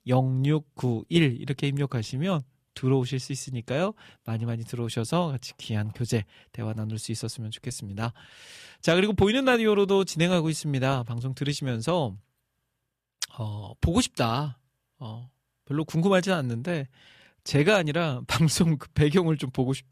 0691 이렇게 입력하시면 들어오실 수 있으니까요. 많이 많이 들어오셔서 같이 귀한 교재 대화 나눌 수 있었으면 좋겠습니다. 자 그리고 보이는 라디오로도 진행하고 있습니다. 방송 들으시면서 어, 보고 싶다. 어, 별로 궁금하지는 않는데. 제가 아니라 방송 배경을 좀 보고